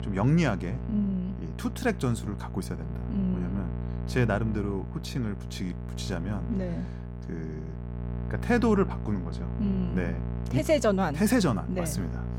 좀 영리하게 음. 이 투트랙 전술을 갖고 있어야 된다. 음. 뭐냐면 제 나름대로 호칭을 붙이 붙이자면 네. 그 그러니까 태도를 바꾸는 거죠. 음. 네 태세 전환. 태세 전환 네. 맞습니다.